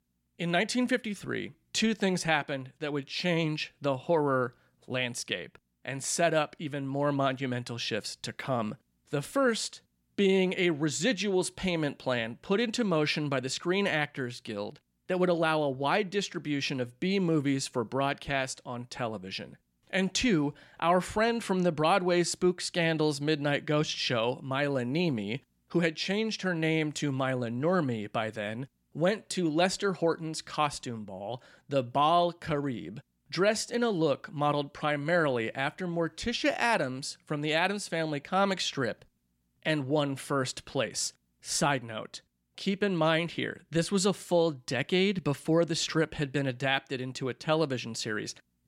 two things happened that would change the horror landscape and set up even more monumental shifts to come. The first being a residuals payment plan put into motion by the Screen Actors Guild that would allow a wide distribution of B movies for broadcast on television and two our friend from the broadway spook scandals midnight ghost show myla Neme, who had changed her name to myla normie by then went to lester horton's costume ball the ba'al karib dressed in a look modeled primarily after morticia adams from the adams family comic strip and won first place side note keep in mind here this was a full decade before the strip had been adapted into a television series